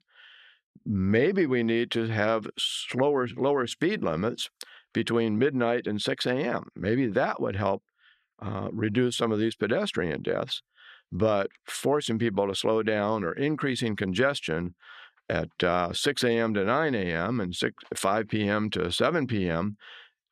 Maybe we need to have slower, lower speed limits between midnight and 6 a.m. Maybe that would help uh, reduce some of these pedestrian deaths but forcing people to slow down or increasing congestion at uh, 6 a.m to 9 a.m and 6, 5 p.m to 7 p.m